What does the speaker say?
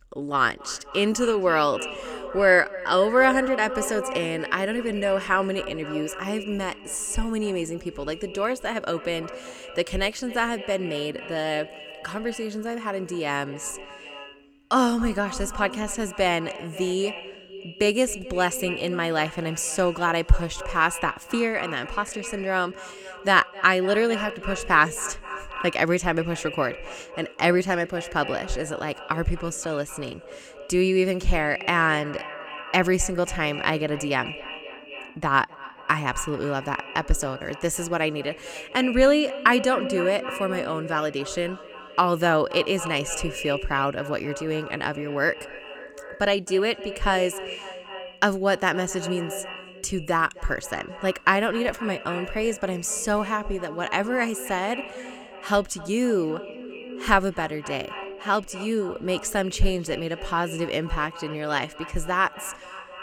launched into the world. We're over 100 episodes in. I don't even know how many interviews. I've met so many amazing people, like the doors that have opened, the connections that have been made, the conversations I've had in DMs. Oh my gosh, this podcast has been the biggest blessing in my life. And I'm so glad I pushed past that fear and that imposter syndrome that I literally have to push past. Like every time I push record and every time I push publish, is it like, are people still listening? Do you even care? And every single time I get a DM that I absolutely love that episode or this is what I needed. And really, I don't do it for my own validation, although it is nice to feel proud of what you're doing and of your work, but I do it because of what that message means to that person. Like I don't need it for my own praise, but I'm so happy that whatever I said helped you have a better day helped you make some change that made a positive impact in your life because that's